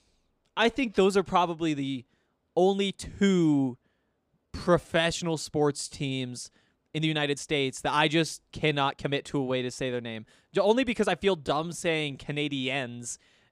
I think those are probably the only two professional sports teams in the United States that I just cannot commit to a way to say their name. Only because I feel dumb saying Canadians